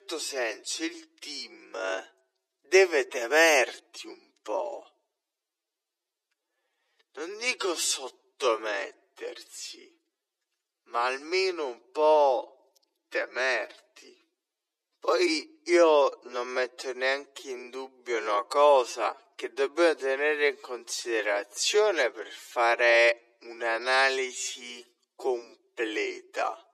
senso il team deve temerti un po'. Non dico sottomettersi, ma almeno un po' temerti. Poi io non metto neanche in dubbio una cosa che dobbiamo tenere in considerazione per fare un'analisi completa,